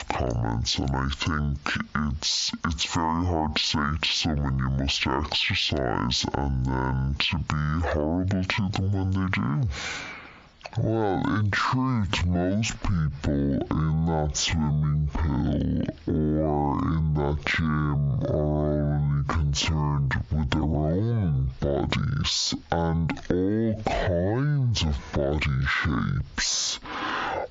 comments. And I think it's it's very hard to say to someone you must exercise and then to be horrible to them when they do. Well, in truth, most people in that swimming pool or in that gym are only concerned with their own bodies and all kinds of body shapes.